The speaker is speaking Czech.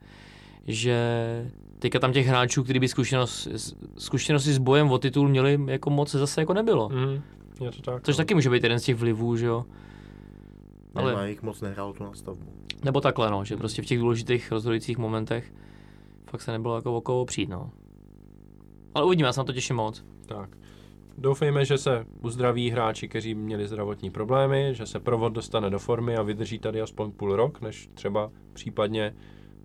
že teďka tam těch hráčů, kteří by zkušenosti, zkušenosti s bojem o titul měli jako moc zase jako nebylo. Hmm. Je to tak, což to taky neví. může být jeden z těch vlivů, že jo. Ale na jich moc nehrálo tu nastavbu. Nebo takhle, no, že prostě v těch důležitých rozhodujících momentech fakt se nebylo jako okolo přijít, no. Ale uvidíme, já se na to těším moc. Tak. Doufejme, že se uzdraví hráči, kteří měli zdravotní problémy, že se provod dostane do formy a vydrží tady aspoň půl rok, než třeba případně